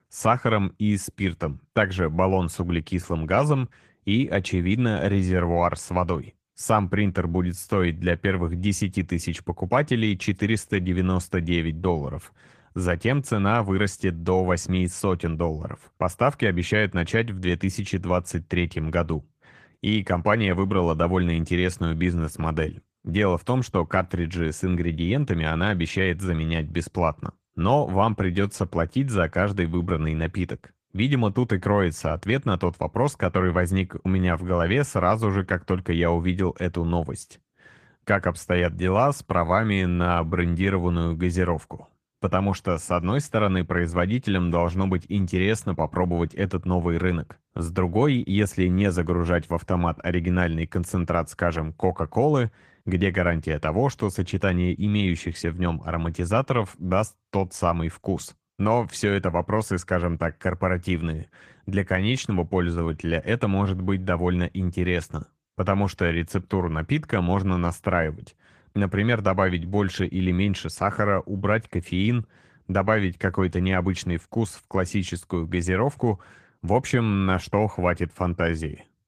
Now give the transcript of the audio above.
сахаром и спиртом. Также баллон с углекислым газом и, очевидно, резервуар с водой. Сам принтер будет стоить для первых 10 тысяч покупателей 499 долларов. Затем цена вырастет до 800 долларов. Поставки обещают начать в 2023 году. И компания выбрала довольно интересную бизнес-модель. Дело в том, что картриджи с ингредиентами она обещает заменять бесплатно. Но вам придется платить за каждый выбранный напиток. Видимо, тут и кроется ответ на тот вопрос, который возник у меня в голове сразу же, как только я увидел эту новость. Как обстоят дела с правами на брендированную газировку? Потому что с одной стороны производителям должно быть интересно попробовать этот новый рынок. С другой, если не загружать в автомат оригинальный концентрат, скажем, Кока-Колы, где гарантия того, что сочетание имеющихся в нем ароматизаторов даст тот самый вкус. Но все это вопросы, скажем так, корпоративные. Для конечного пользователя это может быть довольно интересно. Потому что рецептуру напитка можно настраивать. Например, добавить больше или меньше сахара, убрать кофеин, добавить какой-то необычный вкус в классическую газировку. В общем, на что хватит фантазии.